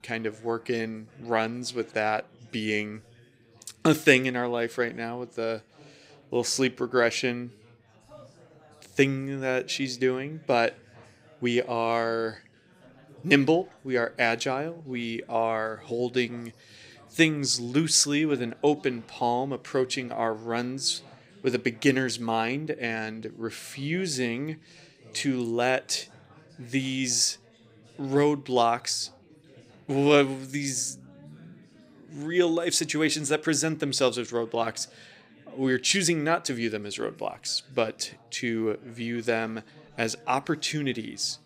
kind of work in runs with that being a thing in our life right now with the little sleep regression thing that she's doing. But we are nimble, we are agile, we are holding. Things loosely with an open palm, approaching our runs with a beginner's mind and refusing to let these roadblocks, these real life situations that present themselves as roadblocks, we're choosing not to view them as roadblocks, but to view them as opportunities